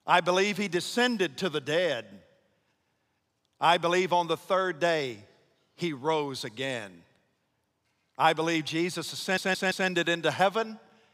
I believe He descended to the dead. I believe on the third day He rose again. I believe Jesus ascended into heaven,